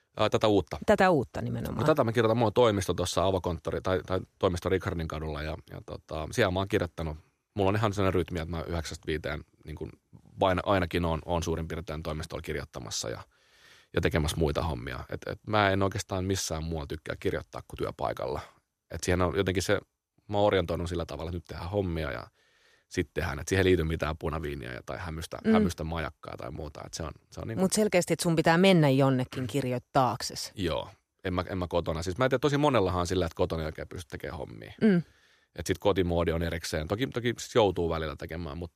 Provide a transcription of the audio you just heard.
Tätä uutta. Tätä uutta nimenomaan. Tätä mä kirjoitan, mulla toimisto tuossa avokonttori, tai, tai toimisto kadulla, ja, ja tota, siellä mä oon kirjoittanut, mulla on ihan sellainen rytmi, että mä yhdeksästä niin viiteen ainakin on, on suurin piirtein toimistolla kirjoittamassa ja, ja tekemässä muita hommia. Et, et mä en oikeastaan missään muualla tykkää kirjoittaa kuin työpaikalla. Et siihen on jotenkin se, mä oon orientoinut sillä tavalla, että nyt tehdään hommia ja sitten siihen liity mitään punaviinia ja tai hämystä, mm. hämystä, majakkaa tai muuta. Se on, se on Mutta niin selkeästi, että sun pitää mennä jonnekin kirjoit taakses. Joo, en mä, en mä kotona. Siis mä en tiedä, tosi monellahan on sillä, että kotona ei oikein pysty tekemään hommia. Mm. Että kotimodi on erikseen. Toki, toki sit joutuu välillä tekemään,